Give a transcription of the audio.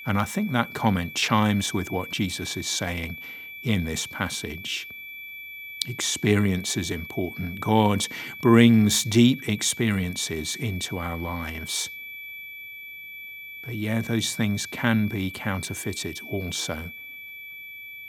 And I think that comment chimes with what Jesus is saying in this passage. Experience is important. God brings deep experiences into our lives. But yeah, those things can be counterfeited also.